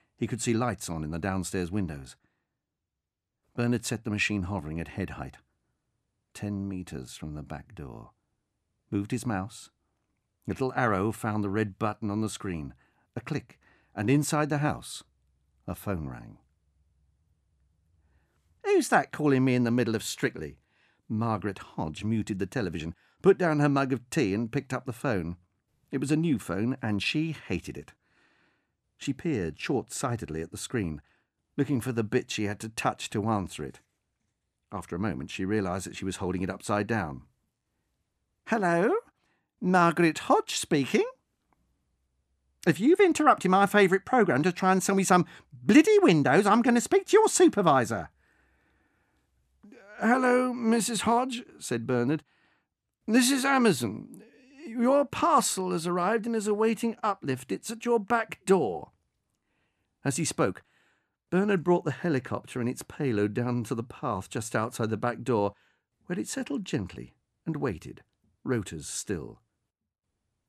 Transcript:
he could see lights on in the downstairs windows. Bernard set the machine hovering at head height, ten meters from the back door. Moved his mouse. A little arrow found the red button on the screen. A click, and inside the house, a phone rang. Who's that calling me in the middle of Strictly? Margaret Hodge muted the television, put down her mug of tea, and picked up the phone. It was a new phone, and she hated it. She peered short sightedly at the screen, looking for the bit she had to touch to answer it. After a moment, she realised that she was holding it upside down. Hello? Margaret Hodge speaking? If you've interrupted my favourite programme to try and sell me some bliddy windows, I'm going to speak to your supervisor. Hello, Mrs. Hodge, said Bernard. This is Amazon. Your parcel has arrived and is awaiting uplift. It's at your back door. As he spoke, Bernard brought the helicopter and its payload down to the path just outside the back door, where it settled gently and waited, rotors still.